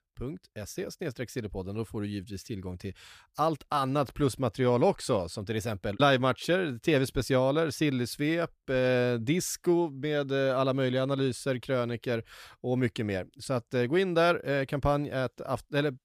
se Då får du givetvis tillgång till allt annat plus material också, som till exempel livematcher, tv-specialer, sillysvep, eh, disco med eh, alla möjliga analyser, kröniker och mycket mer. Så att eh, gå in där, eh, kampanj,